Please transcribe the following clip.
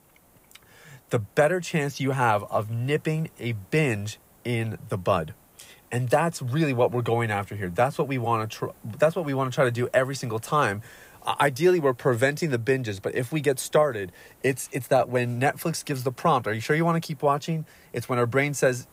the better chance you have of nipping a binge in the bud and that's really what we're going after here that's what we want to tr- that's what we want to try to do every single time uh, ideally we're preventing the binges but if we get started it's it's that when netflix gives the prompt are you sure you want to keep watching it's when our brain says